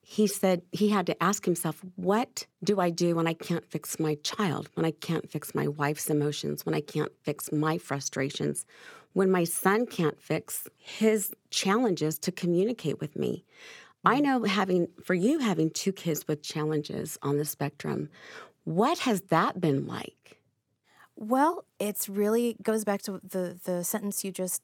he said he had to ask himself what do i do when i can't fix my child when i can't fix my wife's emotions when i can't fix my frustrations when my son can't fix his challenges to communicate with me i know having for you having two kids with challenges on the spectrum what has that been like well it's really goes back to the the sentence you just